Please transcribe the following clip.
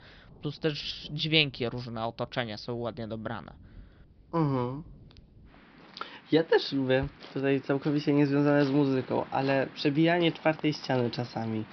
plus też dźwięki, różne otoczenia są ładnie dobrane. Mhm. Uh-huh. Ja też lubię tutaj całkowicie niezwiązane z muzyką, ale przebijanie czwartej ściany czasami.